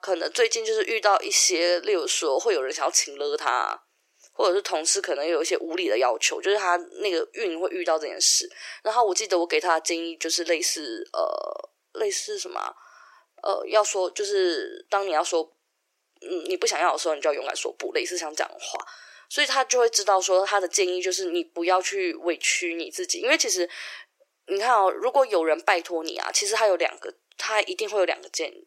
可能最近就是遇到一些，例如说会有人想要请了他，或者是同事可能有一些无理的要求，就是他那个运会遇到这件事。然后我记得我给他的建议就是类似呃，类似什么、啊、呃，要说就是当你要说。嗯，你不想要的时候，你就要勇敢说不，类似想讲的话，所以他就会知道说他的建议就是你不要去委屈你自己，因为其实你看哦，如果有人拜托你啊，其实他有两个，他一定会有两个建议